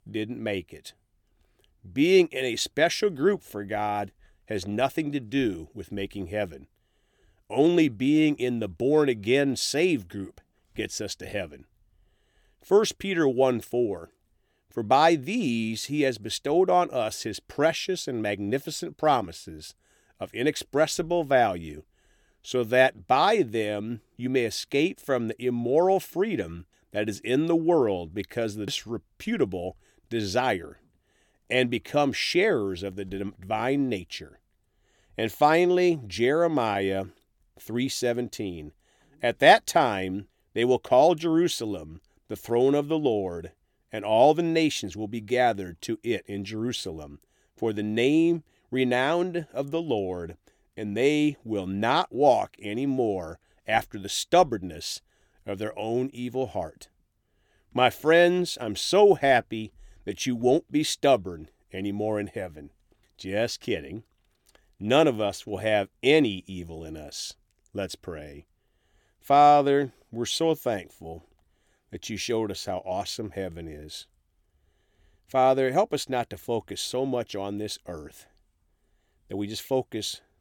didn't make it. Being in a special group for God has nothing to do with making heaven. Only being in the born again saved group gets us to heaven. First Peter 1 4. For by these he has bestowed on us his precious and magnificent promises of inexpressible value, so that by them you may escape from the immoral freedom that is in the world because of this reputable desire, and become sharers of the divine nature. And finally, Jeremiah 3.17, At that time they will call Jerusalem the throne of the Lord, and all the nations will be gathered to it in Jerusalem, for the name renowned of the Lord, and they will not walk any more after the stubbornness of their own evil heart. My friends, I'm so happy that you won't be stubborn anymore in heaven. Just kidding. None of us will have any evil in us. Let's pray. Father, we're so thankful that you showed us how awesome heaven is. Father, help us not to focus so much on this earth, that we just focus